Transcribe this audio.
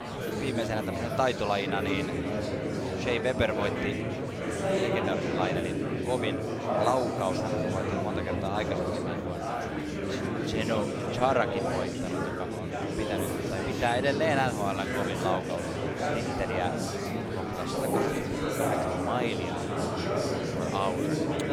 viimeisenä tämmöisenä taitolajina, niin Shea Weber voitti legendaarisen lain, eli kovin laukaus, hän on se voittanut monta kertaa aikaisemmin, niin kuin Geno Charakin voittanut, joka on pitänyt, tai pitää edelleen NHL kovin laukaus titteliä tuloksella 108,8 mailia per hour.